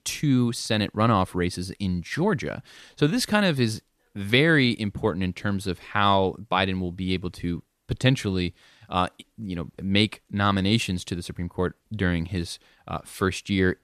two senate runoff races in georgia so this kind of is very important in terms of how biden will be able to potentially uh, you know make nominations to the supreme court during his uh, first year